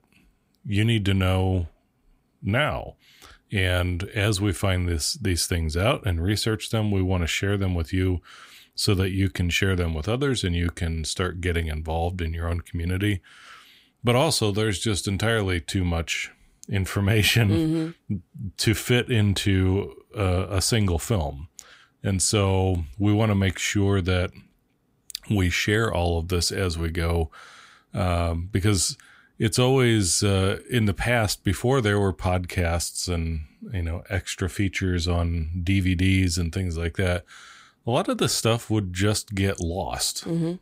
you need to know now and as we find these these things out and research them we want to share them with you so that you can share them with others and you can start getting involved in your own community but also there's just entirely too much information mm-hmm. to fit into a, a single film. And so we want to make sure that we share all of this as we go um because it's always uh, in the past before there were podcasts and you know extra features on DVDs and things like that a lot of the stuff would just get lost mm-hmm.